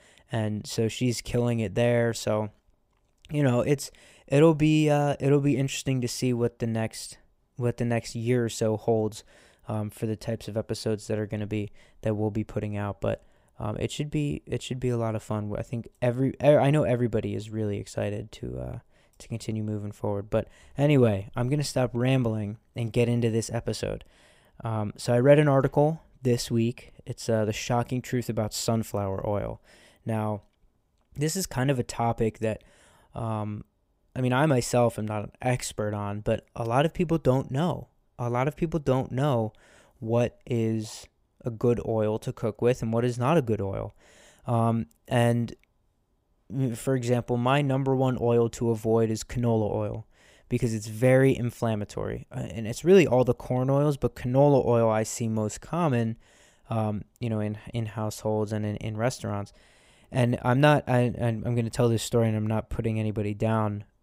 and so she's killing it there. So, you know, it's it'll be uh, it'll be interesting to see what the next what the next year or so holds um, for the types of episodes that are going to be that we'll be putting out, but. Um, it should be it should be a lot of fun. I think every I know everybody is really excited to uh, to continue moving forward. But anyway, I'm gonna stop rambling and get into this episode. Um, so I read an article this week. It's uh, the shocking truth about sunflower oil. Now, this is kind of a topic that, um, I mean, I myself am not an expert on, but a lot of people don't know. A lot of people don't know what is. A good oil to cook with and what is not a good oil. Um, and for example, my number one oil to avoid is canola oil, because it's very inflammatory. And it's really all the corn oils, but canola oil, I see most common, um, you know, in in households and in, in restaurants. And I'm not I, I'm going to tell this story. And I'm not putting anybody down